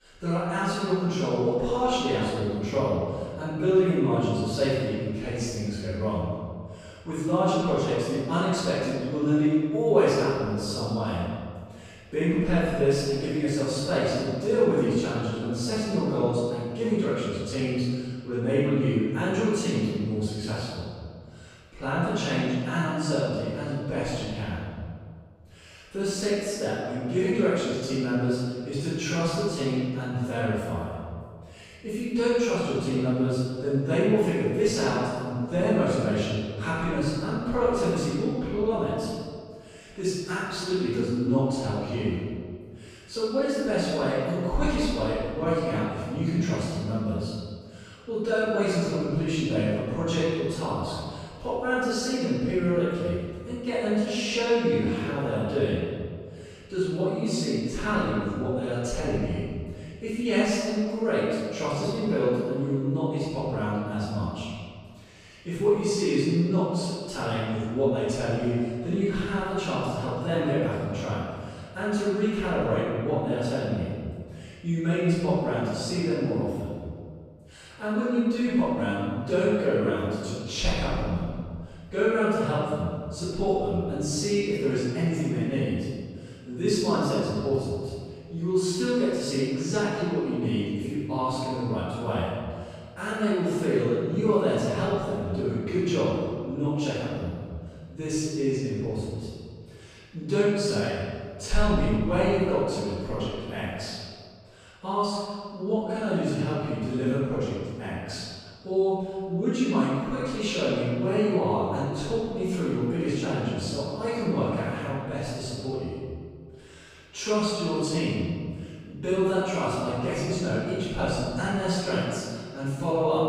that are out of your control or partially out of your control and building in margins of safety in case things go wrong. With larger projects, the unexpected will nearly always happen in some way. Being prepared for this and giving yourself space to deal with these challenges when setting your goals and giving direction to teams will enable you and your team to be more successful. Plan for change and uncertainty as best you can. The sixth step when giving direction to team members is to trust the team and verify. If you don't trust your team members, then they will figure this out and their motivation, happiness and productivity will plummet. This absolutely does not help you. So, what is the best way and quickest way of working out if you can trust team members? Well, don't wait until completion day of a project or task. Pop round to see them periodically and get them to show you how they are doing. Does what you see tally with what they are telling you? If yes, then great, trust is being built and you will not need to pop round as much. If what you see is not tallying with what they tell you, then you have a chance to help them get back on track and to recalibrate what they are telling you. You may need to pop round to see them more often. And when you do pop round, don't go round to check up on them. Go round to help them, support them, and see if there is anything they need. This mindset is important. You will still get to see exactly what you need if you ask in the right way. And they will feel that you are there to help them do a good job, not check up on them. This is important. Don't say, Tell me where you've got to with Project X. Ask, What can I do to help you deliver Project X? Or, Would you mind quickly showing me where you are and talk me through your biggest challenges so I can work out how best to support you? Trust your team. Build that trust by getting to know each person and their strengths and follow up